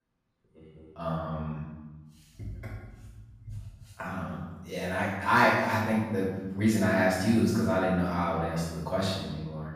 Um, I don't, and I, I, I think the reason I asked you is because I didn't know how I would answer the question anymore